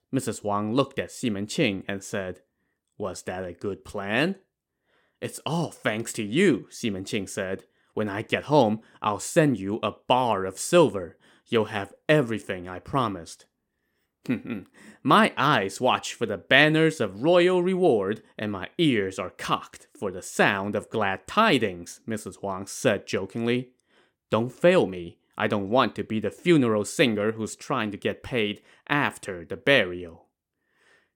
Missus Wang looked at Ximen Qing and said, "Was that a good plan?" "It's all thanks to you," Ximen Qing said. "When I get home, I'll send you a bar of silver." You'll have everything I promised. my eyes watch for the banners of royal reward and my ears are cocked for the sound of glad tidings, Missus Wang said jokingly. Don't fail me. I don't want to be the funeral singer who's trying to get paid after the burial.